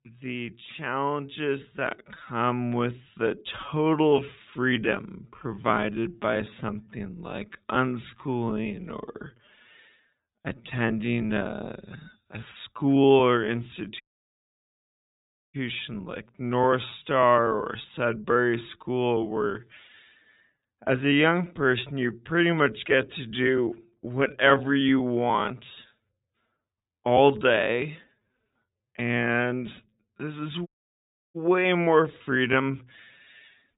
the challenges that come with the total freedom provided by something like unschooling or attending a, a school or institution like North Star or Sudbury School, where as a young person, you pretty much get to do whatever you want all day. And this is way more freedom.